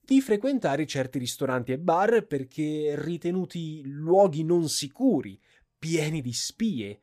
di frequentare certi ristoranti e bar perché ritenuti luoghi non sicuri, pieni di spie,